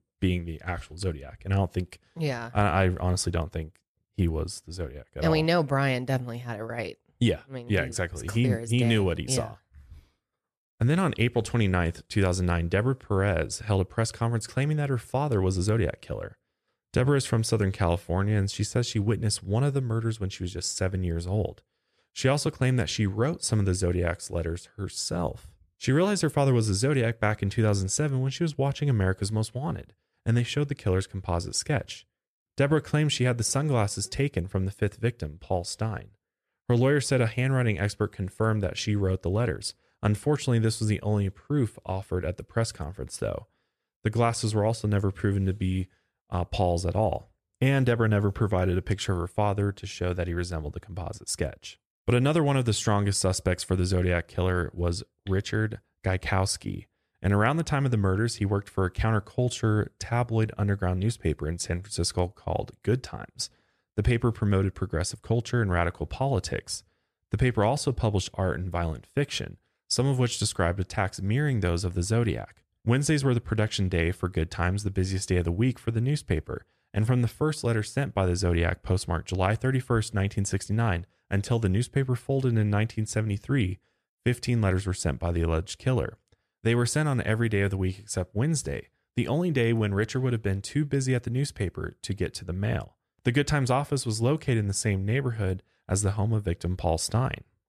being the actual Zodiac. And I don't think, yeah, I, I honestly don't think he was the Zodiac. At and all. we know Brian definitely had it right. Yeah, I mean, yeah, he exactly. He he day. knew what he yeah. saw. And then on April 29th, 2009, Deborah Perez held a press conference claiming that her father was a Zodiac killer. Deborah is from Southern California, and she says she witnessed one of the murders when she was just seven years old. She also claimed that she wrote some of the Zodiac's letters herself. She realized her father was a Zodiac back in 2007 when she was watching America's Most Wanted, and they showed the killer's composite sketch. Deborah claimed she had the sunglasses taken from the fifth victim, Paul Stein. Her lawyer said a handwriting expert confirmed that she wrote the letters. Unfortunately, this was the only proof offered at the press conference, though. The glasses were also never proven to be uh, Paul's at all. And Deborah never provided a picture of her father to show that he resembled the composite sketch. But another one of the strongest suspects for the Zodiac Killer was Richard Gaikowski. And around the time of the murders, he worked for a counterculture tabloid underground newspaper in San Francisco called Good Times. The paper promoted progressive culture and radical politics. The paper also published art and violent fiction. Some of which described attacks mirroring those of the Zodiac. Wednesdays were the production day for Good Times, the busiest day of the week for the newspaper, and from the first letter sent by the Zodiac postmarked July 31st, 1969 until the newspaper folded in 1973, 15 letters were sent by the alleged killer. They were sent on every day of the week except Wednesday, the only day when Richard would have been too busy at the newspaper to get to the mail. The Good Times office was located in the same neighborhood as the home of victim Paul Stein.